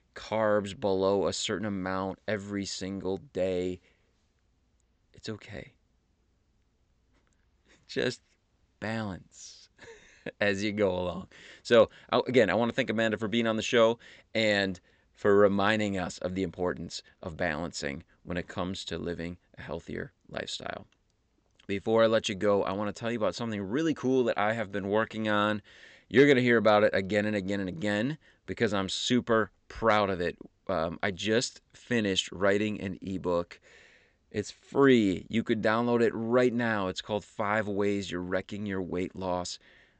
carbs below a certain amount every single day. It's okay. Just balance. As you go along, so again, I want to thank Amanda for being on the show and for reminding us of the importance of balancing when it comes to living a healthier lifestyle. Before I let you go, I want to tell you about something really cool that I have been working on. You're going to hear about it again and again and again because I'm super proud of it. Um, I just finished writing an ebook, it's free. You could download it right now. It's called Five Ways You're Wrecking Your Weight Loss.